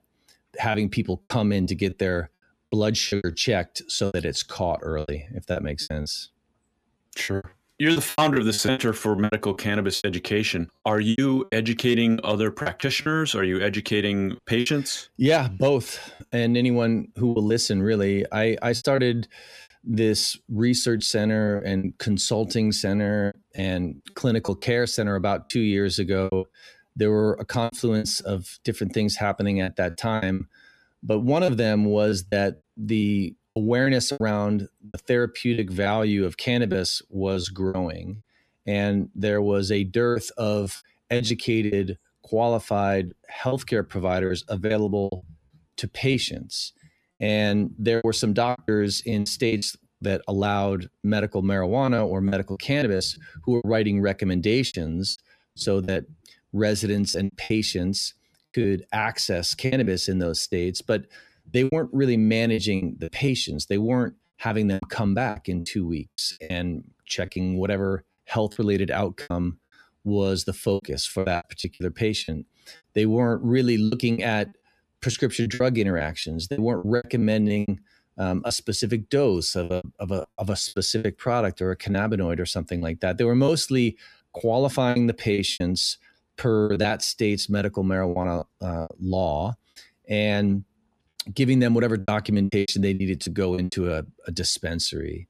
having people come in to get their blood sugar checked so that it's caught early if that makes sense sure you're the founder of the center for medical cannabis education are you educating other practitioners are you educating patients yeah both and anyone who will listen really i, I started this research center and consulting center and clinical care center about two years ago there were a confluence of different things happening at that time. But one of them was that the awareness around the therapeutic value of cannabis was growing. And there was a dearth of educated, qualified healthcare providers available to patients. And there were some doctors in states that allowed medical marijuana or medical cannabis who were writing recommendations so that residents and patients could access cannabis in those states but they weren't really managing the patients they weren't having them come back in two weeks and checking whatever health-related outcome was the focus for that particular patient they weren't really looking at prescription drug interactions they weren't recommending um, a specific dose of a, of a of a specific product or a cannabinoid or something like that they were mostly qualifying the patients Per that state's medical marijuana uh, law, and giving them whatever documentation they needed to go into a, a dispensary.